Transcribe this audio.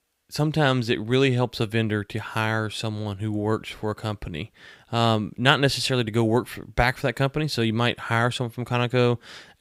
Sometimes it really helps a vendor to hire someone who works for a company, um, not necessarily to go work for, back for that company. So you might hire someone from Conoco,